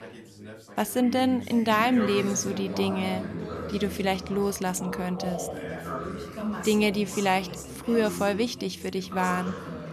was sind denn in deinem Leben so die Dinge, die du vielleicht loslassen könntest? Dinge, die vielleicht früher voll wichtig für dich waren,